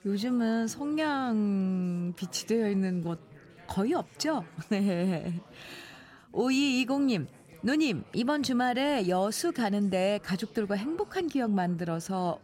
요즘은 성냥 비치되어 있는 곳 거의 없죠? 네. 5220님 누님 이번 주말에 여수 가는데 가족들과 행복한 기억 만들어서